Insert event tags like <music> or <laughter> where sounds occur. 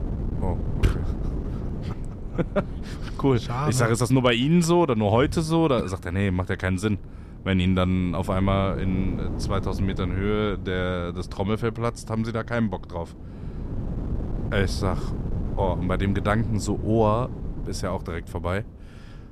Oh, okay. <laughs> cool. Schade. Ich sage, ist das nur bei Ihnen so oder nur heute so? Sagt er, nee, macht ja keinen Sinn. Wenn ihnen dann auf einmal in 2000 Metern Höhe der, das Trommelfell platzt, haben sie da keinen Bock drauf. Ich sag, oh, und bei dem Gedanken, so Ohr, ist ja auch direkt vorbei. Mhm.